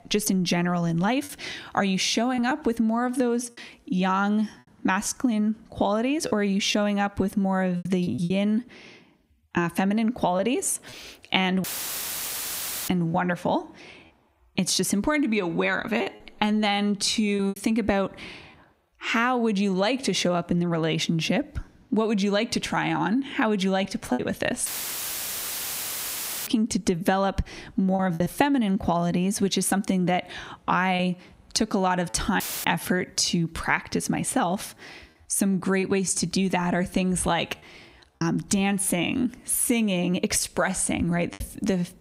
just in general in life are you showing up with more of those young masculine qualities or are you showing up with more of the yin uh, feminine qualities and wherever and wonderful it's just important to be aware of it and then to think about how would you like to show up in the relationship what would you like to try on how would you like to play with this looking to develop more of the feminine qualities which is something that i Took a lot of time effort to practice myself. Some great ways to do that are things like um, dancing, singing, expressing, right? The, the